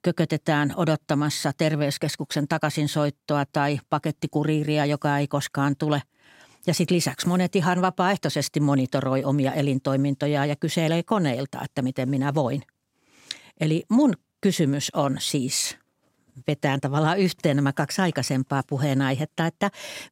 kökötetään odottamassa terveyskeskuksen takaisinsoittoa tai pakettikuriiriä, joka ei koskaan tule. Ja sitten lisäksi monet ihan vapaaehtoisesti monitoroi omia elintoimintojaan ja kyselee koneilta, että miten minä voin. Eli mun kysymys on siis, vetään tavallaan yhteen nämä kaksi aikaisempaa puheenaihetta, että